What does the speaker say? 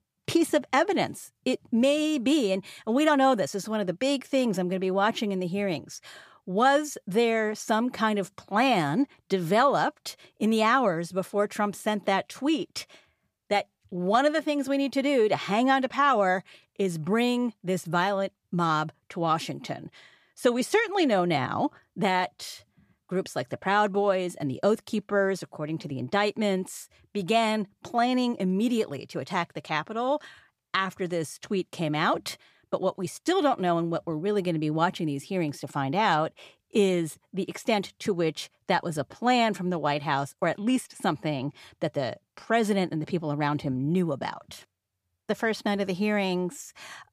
piece of evidence it may be and, and we don't know this. this is one of the big things i'm going to be watching in the hearings was there some kind of plan developed in the hours before trump sent that tweet that one of the things we need to do to hang on to power is bring this violent mob to washington so we certainly know now that Groups like the Proud Boys and the Oath Keepers, according to the indictments, began planning immediately to attack the Capitol after this tweet came out. But what we still don't know, and what we're really going to be watching these hearings to find out, is the extent to which that was a plan from the White House, or at least something that the president and the people around him knew about. The first night of the hearings,